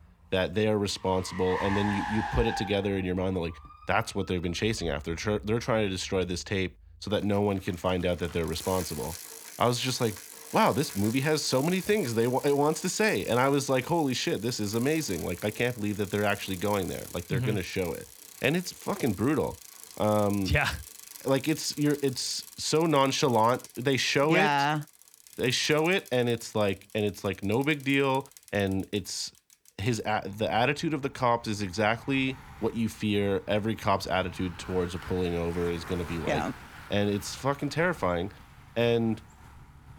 that they are responsible and then you you put it together in your mind that, like that's what they've been chasing after they're trying to destroy this tape so that no one can find out that they're responsible i was just like wow this movie has so many things they w- it wants to say and i was like holy shit this is amazing like i can't believe that they're actually going there like they're mm-hmm. gonna show it and it's fucking brutal um yeah like it's you it's so nonchalant they show yeah. it they show it and it's like and it's like no big deal and it's his the attitude of the cops is exactly what you fear every cop's attitude towards a pulling over is gonna be like. Yeah. And it's fucking terrifying. And